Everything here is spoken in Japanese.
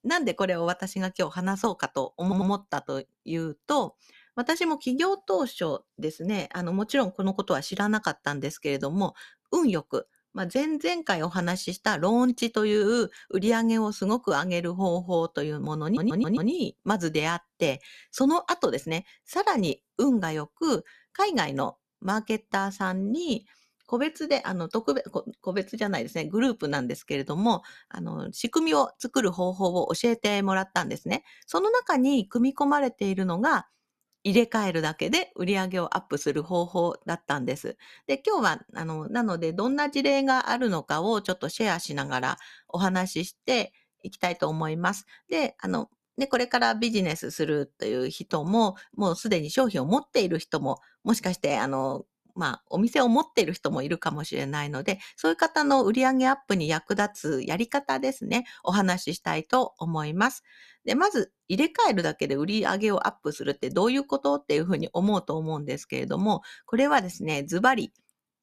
なんでこれを私が今日話そうかと思ったというと私も企業当初ですねあのもちろんこのことは知らなかったんですけれども運よく、前々回お話ししたローンチという売り上げをすごく上げる方法というものにまず出会って、その後ですね、さらに運がよく海外のマーケッターさんに個別で、別個別じゃないですね、グループなんですけれども、仕組みを作る方法を教えてもらったんですね。その中に組み込まれているのが、入れ替えるだけで売り上げをアップする方法だったんです。で、今日は、あの、なので、どんな事例があるのかをちょっとシェアしながらお話ししていきたいと思います。で、あの、ね、これからビジネスするという人も、もうすでに商品を持っている人も、もしかして、あの、まあ、お店を持っている人もいるかもしれないので、そういう方の売上アップに役立つやり方ですね、お話ししたいと思います。で、まず、入れ替えるだけで売上をアップするってどういうことっていうふうに思うと思うんですけれども、これはですね、ズバリ